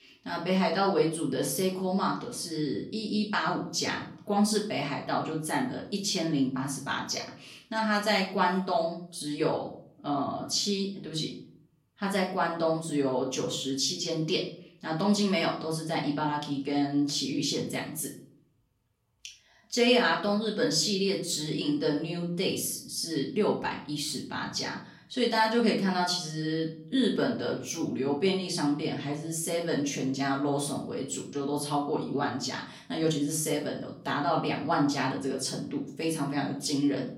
那北海道为主的 Seikomart 是一一八五家，光是北海道就占了一千零八十八家，那它在关东只有呃七，7, 对不起。它在关东只有九十七间店，那东京没有，都是在伊巴拉克跟埼玉县这样子。JR 东日本系列直营的 New Days 是六百一十八家，所以大家就可以看到，其实日本的主流便利商店还是 Seven 全家 l o t s o n 为主，就都超过一万家。那尤其是 Seven 有达到两万家的这个程度，非常非常的惊人